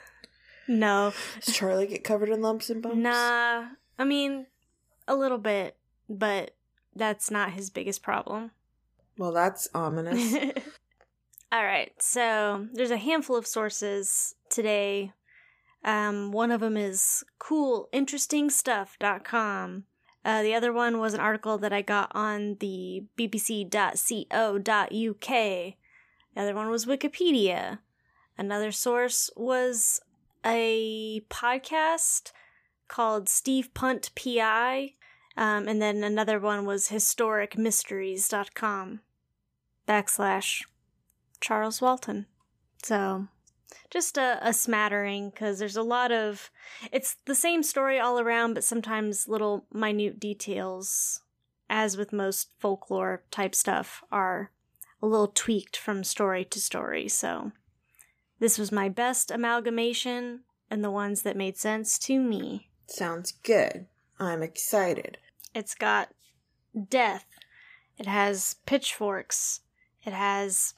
No. Does Charlie get covered in lumps and bumps? Nah. I mean, a little bit, but that's not his biggest problem. Well, that's ominous. All right. So there's a handful of sources today. Um, one of them is coolinterestingstuff.com. Uh, the other one was an article that I got on the BBC.co.uk. The other one was Wikipedia. Another source was a podcast called Steve Punt PI um, and then another one was historicmysteries.com backslash charles walton so just a, a smattering cuz there's a lot of it's the same story all around but sometimes little minute details as with most folklore type stuff are a little tweaked from story to story so this was my best amalgamation and the ones that made sense to me. Sounds good. I'm excited. It's got death. It has pitchforks. It has